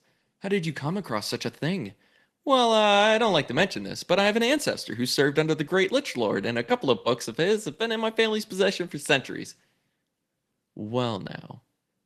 How did you come across such a thing? Well, uh, I don't like to mention this, but I have an ancestor who served under the great lich lord, and a couple of books of his have been in my family's possession for centuries. Well, now,